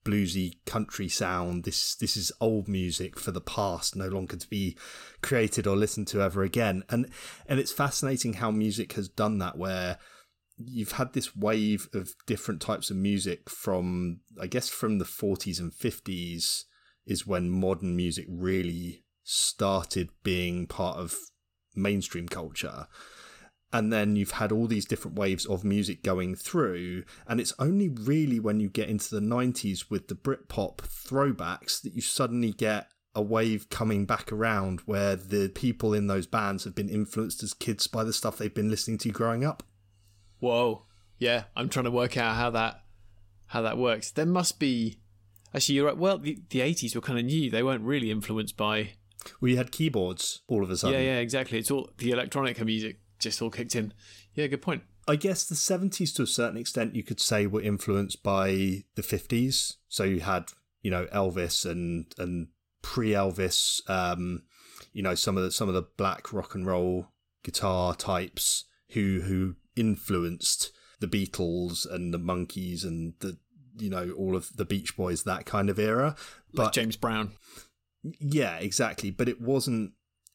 bluesy country sound? This this is old music for the past, no longer to be created or listened to ever again. And and it's fascinating how music has done that, where. You've had this wave of different types of music from, I guess, from the 40s and 50s, is when modern music really started being part of mainstream culture. And then you've had all these different waves of music going through. And it's only really when you get into the 90s with the Britpop throwbacks that you suddenly get a wave coming back around where the people in those bands have been influenced as kids by the stuff they've been listening to growing up. Whoa. Yeah. I'm trying to work out how that how that works. There must be actually you're right. Well, the the eighties were kind of new. They weren't really influenced by Well you had keyboards all of a sudden. Yeah, yeah, exactly. It's all the electronic music just all kicked in. Yeah, good point. I guess the seventies to a certain extent you could say were influenced by the fifties. So you had, you know, Elvis and, and pre Elvis, um, you know, some of the some of the black rock and roll guitar types who who influenced the beatles and the monkeys and the you know all of the beach boys that kind of era but like james brown yeah exactly but it wasn't